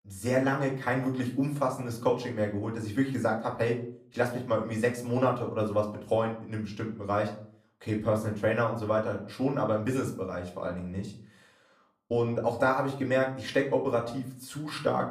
sehr lange kein wirklich umfassendes Coaching mehr geholt, dass ich wirklich gesagt habe: hey, ich lasse mich mal irgendwie sechs Monate oder sowas betreuen in einem bestimmten Bereich. Okay, Personal Trainer und so weiter schon, aber im Business-Bereich vor allen Dingen nicht. Und auch da habe ich gemerkt, ich stecke operativ zu stark